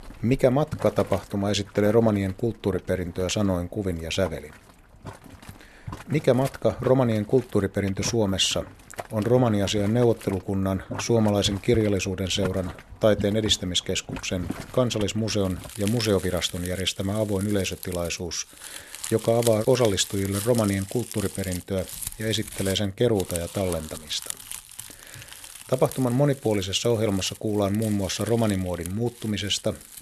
Mikä matkatapahtuma esittelee romanien kulttuuriperintöä sanoin kuvin ja sävelin? Mikä matka romanien kulttuuriperintö Suomessa on romaniasian neuvottelukunnan suomalaisen kirjallisuuden seuran Taiteen edistämiskeskuksen, Kansallismuseon ja Museoviraston järjestämä avoin yleisötilaisuus, joka avaa osallistujille romanien kulttuuriperintöä ja esittelee sen keruuta ja tallentamista. Tapahtuman monipuolisessa ohjelmassa kuullaan muun muassa romanimuodin muuttumisesta,